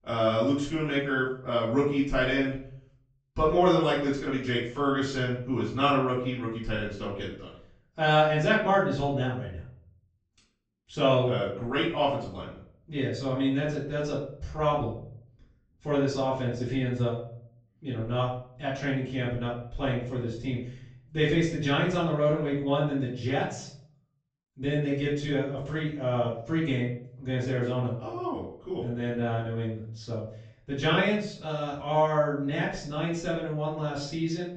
Luke Schoonmaker, uh, rookie tight end. But more than likely, it's going to be Jake Ferguson, who is not a rookie. Rookie tight ends don't get it done. Uh, and Zach Martin is holding out right now. So, uh, great offensive lineman. Yeah. So I mean, that's a that's a problem for this offense if he ends up, you know, not at training camp and not playing for this team. They face the Giants on the road in Week One, then the Jets. Then they get to a, a free uh free game against Arizona. Oh. Oh, cool! And then uh, New England. So, the Giants uh, are next nine seven and one last season.